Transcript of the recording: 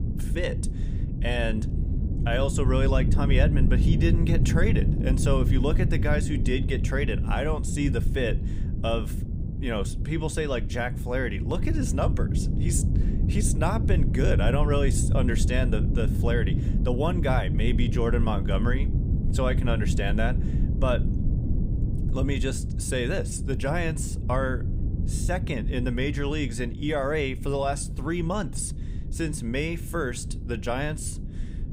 fit and i also really like tommy edmund but he didn't get traded and so if you look at the guys who did get traded i don't see the fit of you know, people say like Jack Flaherty. Look at his numbers. He's he's not been good. I don't really understand the the Flaherty. The one guy, maybe Jordan Montgomery. So I can understand that. But let me just say this: the Giants are second in the major leagues in ERA for the last three months. Since May first, the Giants'